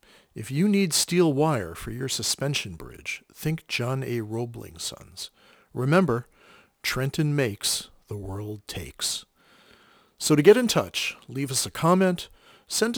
if you need steel wire for your suspension bridge, think John A. Roebling Sons. Remember, Trenton makes the world takes. So to get in touch, leave us a comment, send